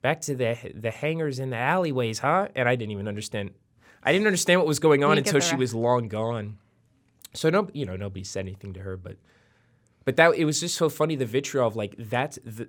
back to the the hangars in the alleyways, huh?" And I didn't even understand. I didn't understand what was going on you until she rest. was long gone. So no, you know, nobody said anything to her, but but that it was just so funny the vitriol of like that.